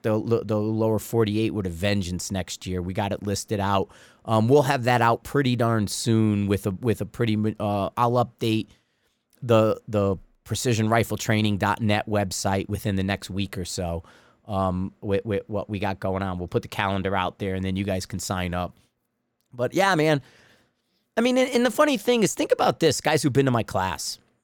the the lower forty-eight with a vengeance next year. We got it listed out. Um, we'll have that out pretty darn soon with a with a pretty. Uh, I'll update. The, the precision rifle net website within the next week or so. Um, with, with what we got going on, we'll put the calendar out there and then you guys can sign up. But yeah, man. I mean, and the funny thing is, think about this guys who've been to my class.